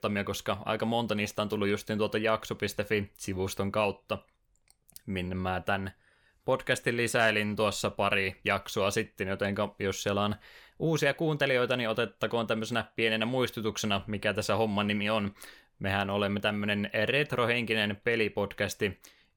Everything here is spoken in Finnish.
koska aika monta niistä on tullut justiin tuolta jakso.fi-sivuston kautta, minne mä tämän podcastin lisäilin tuossa pari jaksoa sitten, joten jos siellä on uusia kuuntelijoita, niin otettakoon tämmöisenä pienenä muistutuksena, mikä tässä homman nimi on. Mehän olemme tämmöinen retrohenkinen pelipodcasti,